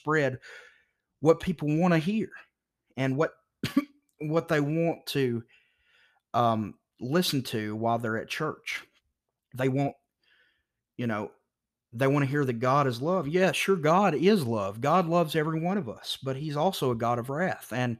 what people want to hear and what what they want to um listen to while they're at church. They want you know they want to hear that God is love. Yes, yeah, sure God is love. God loves every one of us, but he's also a god of wrath and